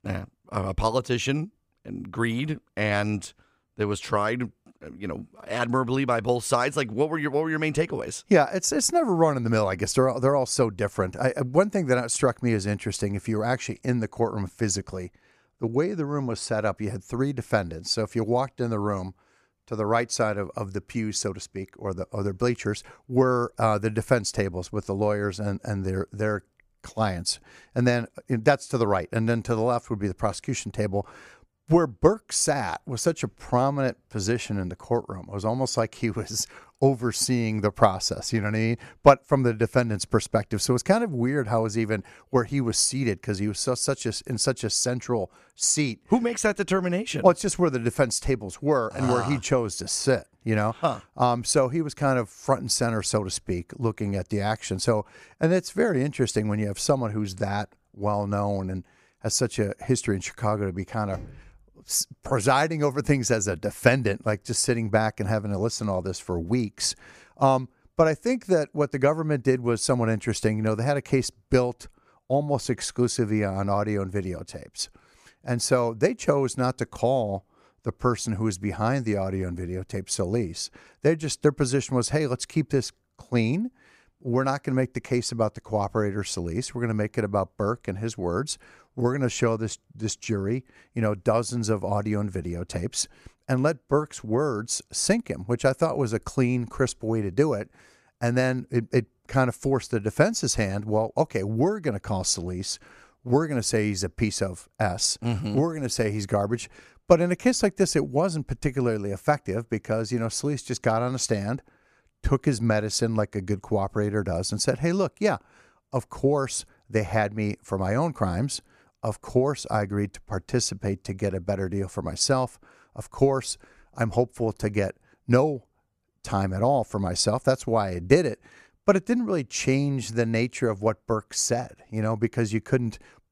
uh, a politician and greed and that was tried you know, admirably by both sides. Like, what were your what were your main takeaways? Yeah, it's it's never run in the mill. I guess they're all they're all so different. I, one thing that struck me as interesting, if you were actually in the courtroom physically, the way the room was set up, you had three defendants. So if you walked in the room to the right side of, of the pews, so to speak, or the other bleachers, were uh, the defense tables with the lawyers and, and their their clients, and then that's to the right, and then to the left would be the prosecution table. Where Burke sat was such a prominent position in the courtroom. It was almost like he was overseeing the process. You know what I mean? But from the defendant's perspective, so it's kind of weird how it was even where he was seated because he was so, such as in such a central seat. Who makes that determination? Well, it's just where the defense tables were and uh, where he chose to sit. You know, huh. um, so he was kind of front and center, so to speak, looking at the action. So, and it's very interesting when you have someone who's that well known and has such a history in Chicago to be kind of Presiding over things as a defendant, like just sitting back and having to listen to all this for weeks, um, but I think that what the government did was somewhat interesting. You know, they had a case built almost exclusively on audio and videotapes, and so they chose not to call the person who was behind the audio and videotape release. They just their position was, hey, let's keep this clean. We're not going to make the case about the cooperator, Salise. We're going to make it about Burke and his words. We're going to show this this jury, you know, dozens of audio and videotapes, and let Burke's words sink him, which I thought was a clean, crisp way to do it. And then it, it kind of forced the defense's hand. Well, okay, we're going to call Salise. We're going to say he's a piece of s. Mm-hmm. We're going to say he's garbage. But in a case like this, it wasn't particularly effective because you know Salise just got on a stand. Took his medicine like a good cooperator does and said, Hey, look, yeah, of course they had me for my own crimes. Of course, I agreed to participate to get a better deal for myself. Of course, I'm hopeful to get no time at all for myself. That's why I did it. But it didn't really change the nature of what Burke said, you know, because you couldn't